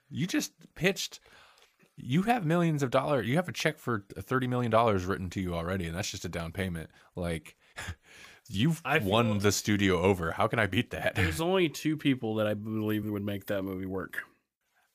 You just pitched you have millions of dollars. You have a check for 30 million dollars written to you already and that's just a down payment. Like you've I won feel, the studio over. How can I beat that? There's only two people that I believe would make that movie work.